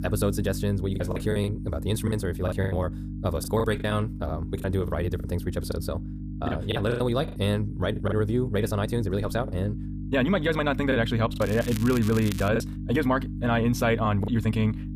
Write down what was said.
episode suggestions what you guys like hearing about the instruments or if you like hearing more of a score breakdown um, we kind of do a variety of different things for each episode so uh, yeah. Yeah. Let us know what you like and write write a review. Rate us on iTunes. It really helps out. And yeah, and you might you guys might not think that it actually helps, but it it really really does. It gives Mark and I insight on what you're thinking,